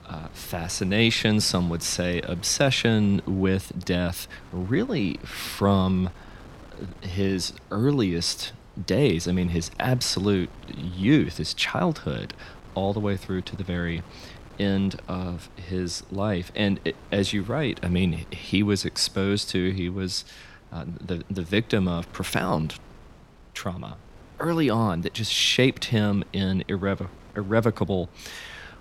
fascination, some would say obsession with death, really from his earliest. Days, I mean, his absolute youth, his childhood, all the way through to the very end of his life. And as you write, I mean, he was exposed to, he was uh, the, the victim of profound trauma early on that just shaped him in irrevo- irrevocable